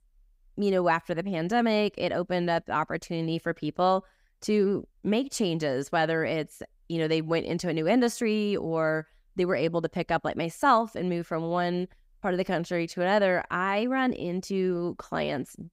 You know, after the pandemic, it opened up the opportunity for people to make changes, whether it's, you know, they went into a new industry or they were able to pick up, like myself, and move from one part of the country to another. I run into clients